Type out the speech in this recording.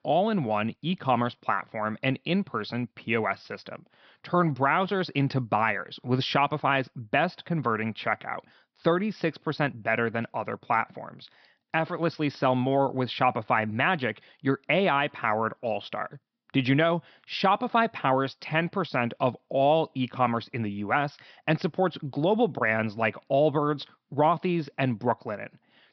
all in one e commerce platform and in person POS system. Turn browsers into buyers with Shopify's best converting checkout, 36% better than other platforms. Effortlessly sell more with Shopify Magic, your AI powered all star. Did you know Shopify powers 10% of all e commerce in the US and supports global brands like Allbirds, Rothies, and Brooklinen?